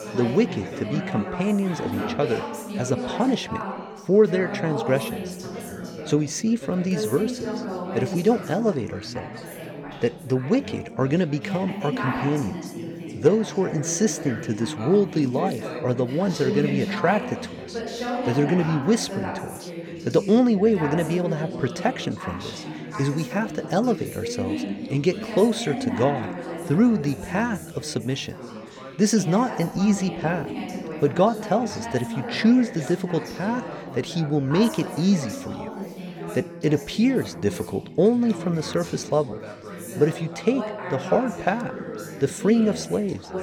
the wicked to be companions of each other as a punishment for their transgressions so we see from these verses. That if we don't elevate ourselves, that the wicked are going to become our companions. Those who are insisting to this worldly life are the ones that are going to be attracted to us. That they're going to be whispering to us. That the only way we're going to be able to have protection from this is we have to elevate ourselves and get closer to God through the path of submission. This is not an easy path. But God tells us that if you choose the difficult path, that he will make it easy for you. That it appears difficult only from the surface level. But if you take the hard path, the freeing of slaves,